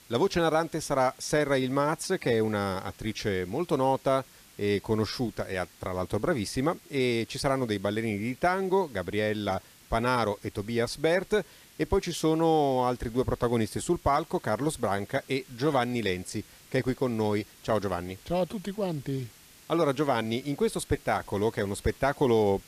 la voce narrante sarà Serra Ilmaz, che è un'attrice molto nota e conosciuta, e tra l'altro bravissima, e ci saranno dei ballerini di tango. Gabriella. Panaro e Tobias Bert, e poi ci sono altri due protagonisti sul palco: Carlos Branca e Giovanni Lenzi, che è qui con noi. Ciao, Giovanni. Ciao a tutti quanti. Allora, Giovanni, in questo spettacolo, che è uno spettacolo